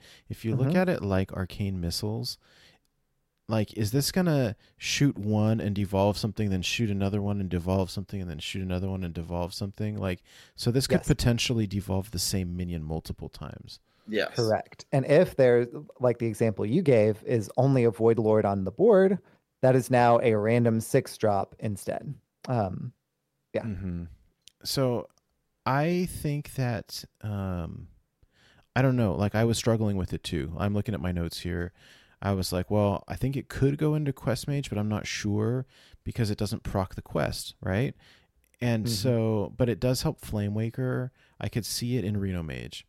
If you mm-hmm. look at it like arcane missiles, like is this gonna shoot one and devolve something, then shoot another one and devolve something, and then shoot another one and devolve something? Like so, this could yes. potentially devolve the same minion multiple times. Yes, correct. And if there's like the example you gave is only a void lord on the board, that is now a random six drop instead. Um, yeah. Mm-hmm. So. I think that um, I don't know. Like I was struggling with it too. I'm looking at my notes here. I was like, well, I think it could go into quest mage, but I'm not sure because it doesn't proc the quest, right? And mm-hmm. so, but it does help flame waker. I could see it in reno mage.